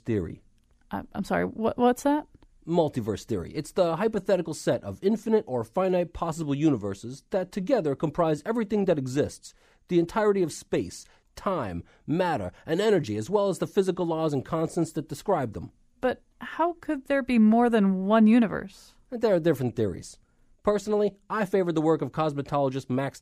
theory? Uh, I'm sorry. What? What's that? Multiverse theory. It's the hypothetical set of infinite or finite possible universes that together comprise everything that exists, the entirety of space. Time, matter, and energy, as well as the physical laws and constants that describe them. But how could there be more than one universe? There are different theories. Personally, I favor the work of cosmetologist Max